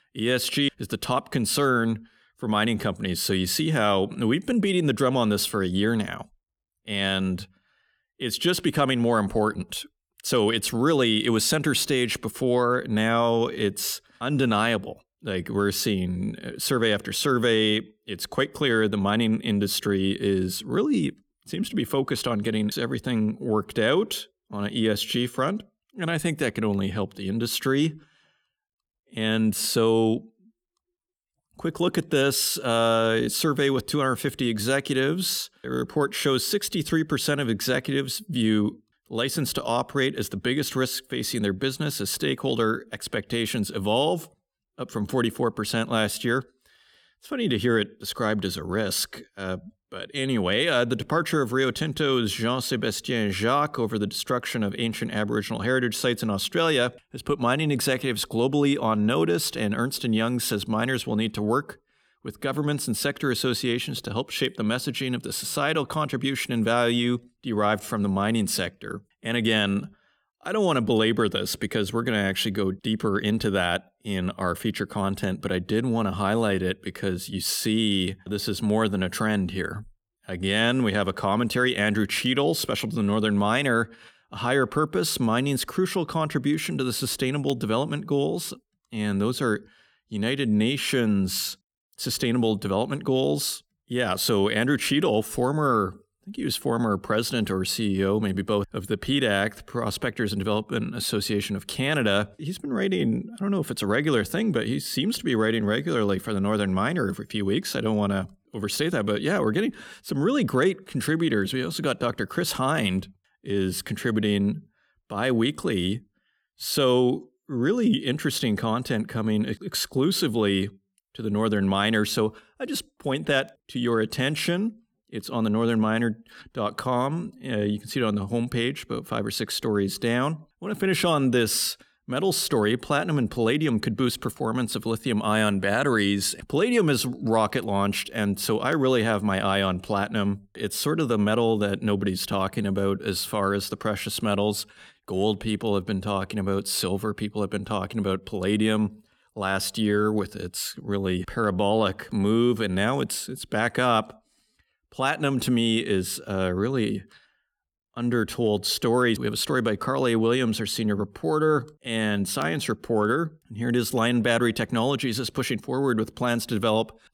ESG is the top concern. Mining companies. So, you see how we've been beating the drum on this for a year now, and it's just becoming more important. So, it's really, it was center stage before. Now, it's undeniable. Like, we're seeing survey after survey. It's quite clear the mining industry is really seems to be focused on getting everything worked out on an ESG front. And I think that can only help the industry. And so, Quick look at this uh, survey with 250 executives. The report shows 63% of executives view license to operate as the biggest risk facing their business as stakeholder expectations evolve, up from 44% last year. It's funny to hear it described as a risk. Uh, but anyway, uh, the departure of Rio Tinto's Jean-Sebastien Jacques over the destruction of ancient aboriginal heritage sites in Australia has put mining executives globally on notice and Ernst & Young says miners will need to work with governments and sector associations to help shape the messaging of the societal contribution and value derived from the mining sector. And again, I don't want to belabor this because we're going to actually go deeper into that in our feature content, but I did want to highlight it because you see this is more than a trend here. Again, we have a commentary. Andrew Cheadle, special to the Northern Miner, a higher purpose, mining's crucial contribution to the Sustainable Development Goals. And those are United Nations Sustainable Development Goals. Yeah, so Andrew Cheadle, former i think he was former president or ceo maybe both of the PDAC, the prospectors and development association of canada he's been writing i don't know if it's a regular thing but he seems to be writing regularly for the northern miner every few weeks i don't want to overstate that but yeah we're getting some really great contributors we also got dr chris hind is contributing bi-weekly so really interesting content coming ex- exclusively to the northern miner so i just point that to your attention it's on the northernminer.com. Uh, you can see it on the homepage, about five or six stories down. I want to finish on this metal story. Platinum and palladium could boost performance of lithium-ion batteries. Palladium is rocket launched, and so I really have my eye on platinum. It's sort of the metal that nobody's talking about as far as the precious metals. Gold, people have been talking about. Silver, people have been talking about. Palladium, last year with its really parabolic move, and now it's it's back up. Platinum to me is a really undertold story. We have a story by Carly Williams, our senior reporter and science reporter. And here it is Lion Battery Technologies is pushing forward with plans to develop